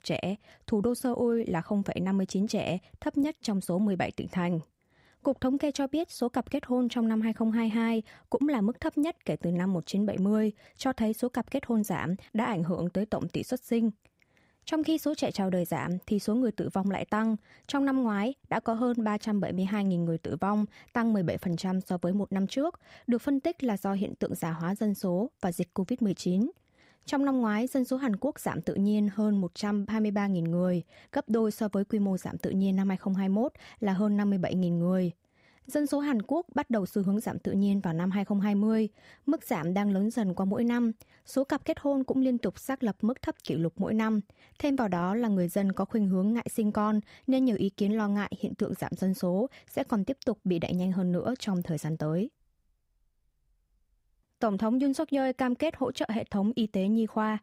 trẻ, thủ đô Seoul là 0,59 trẻ, thấp nhất trong số 17 tỉnh thành. Cục thống kê cho biết số cặp kết hôn trong năm 2022 cũng là mức thấp nhất kể từ năm 1970, cho thấy số cặp kết hôn giảm đã ảnh hưởng tới tổng tỷ xuất sinh. Trong khi số trẻ chào đời giảm thì số người tử vong lại tăng. Trong năm ngoái đã có hơn 372.000 người tử vong, tăng 17% so với một năm trước, được phân tích là do hiện tượng già hóa dân số và dịch COVID-19. Trong năm ngoái, dân số Hàn Quốc giảm tự nhiên hơn 123.000 người, gấp đôi so với quy mô giảm tự nhiên năm 2021 là hơn 57.000 người. Dân số Hàn Quốc bắt đầu xu hướng giảm tự nhiên vào năm 2020, mức giảm đang lớn dần qua mỗi năm. Số cặp kết hôn cũng liên tục xác lập mức thấp kỷ lục mỗi năm. Thêm vào đó là người dân có khuynh hướng ngại sinh con, nên nhiều ý kiến lo ngại hiện tượng giảm dân số sẽ còn tiếp tục bị đẩy nhanh hơn nữa trong thời gian tới. Tổng thống Yun Suk-yeol cam kết hỗ trợ hệ thống y tế nhi khoa.